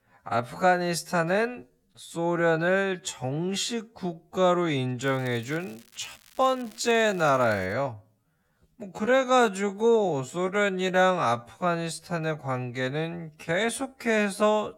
아프가니스탄은 소련을 정식 국가로 인정해준 첫 번째 나라예요. 뭐 그래가지고, 소련이랑 아프가니스탄의 관계는 계속해서